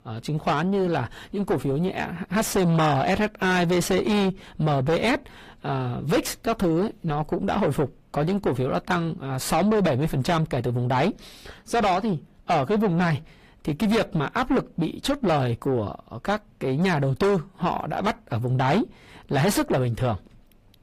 chứng khoán như là những cổ phiếu như HCM, SSI, VCI, MBS, uh, VIX các thứ nó cũng đã hồi phục. Có những cổ phiếu đã tăng uh, 60-70% kể từ vùng đáy. Do đó thì ở cái vùng này thì cái việc mà áp lực bị chốt lời của các cái nhà đầu tư họ đã bắt ở vùng đáy là hết sức là bình thường